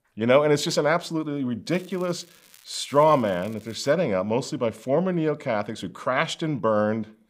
You know, and it's just an absolutely ridiculous. Straw man that they're setting up mostly by former neo Catholics who crashed and burned